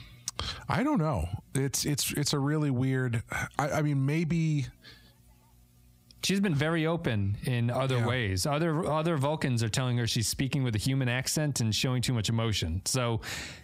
i don't know it's it's it's a really weird i i mean maybe she's been very open in other yeah. ways other other vulcans are telling her she's speaking with a human accent and showing too much emotion so